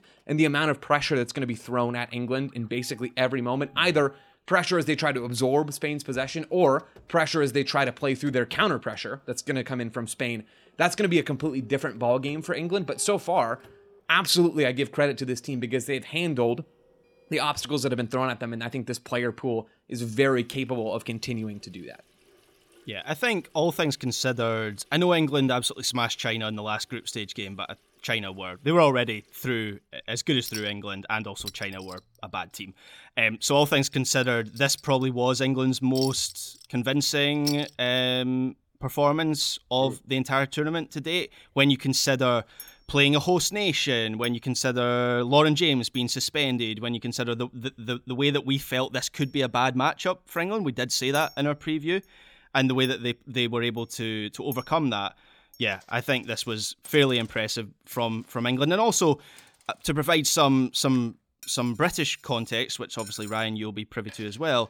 and the amount of pressure that's going to be thrown at England in basically every moment either pressure as they try to absorb Spain's possession or pressure as they try to play through their counter pressure that's going to come in from Spain that's going to be a completely different ball game for England but so far absolutely I give credit to this team because they've handled the obstacles that have been thrown at them and I think this player pool is very capable of continuing to do that yeah, I think all things considered, I know England absolutely smashed China in the last group stage game, but China were, they were already through, as good as through England, and also China were a bad team. Um, so, all things considered, this probably was England's most convincing um performance of mm. the entire tournament to date. When you consider playing a host nation, when you consider Lauren James being suspended, when you consider the, the, the, the way that we felt this could be a bad matchup for England, we did say that in our preview and the way that they, they were able to to overcome that yeah i think this was fairly impressive from from england and also uh, to provide some some some british context which obviously ryan you'll be privy to as well